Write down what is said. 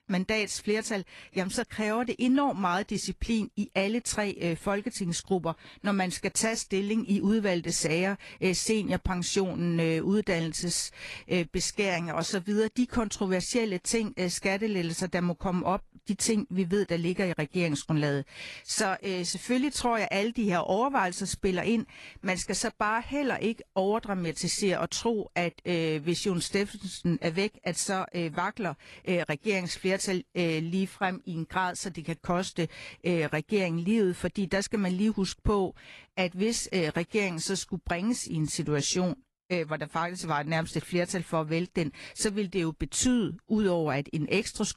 mandats flertal, jamen så kræver det enormt meget disciplin i alle tre folketingsgrupper, når man skal tage stilling i udvalgte sager, seniorpensionen, uddannelsesbeskæringer osv., de kontroversielle ting, skattelettelser, der må komme op, de ting, vi ved, der ligger i regeringsgrundlaget. Så selvfølgelig tror jeg, at alle de her overvejelser spiller ind. Man skal så bare heller ikke overdramatisere og tro, at hvis Jon Steffensen er væk at så øh, vakler øh, regeringsflertal øh, lige frem i en grad så det kan koste øh, regeringen livet fordi der skal man lige huske på at hvis øh, regeringen så skulle bringes i en situation hvor der faktisk var et nærmest et flertal for at vælge den, så ville det jo betyde, udover at en ekstra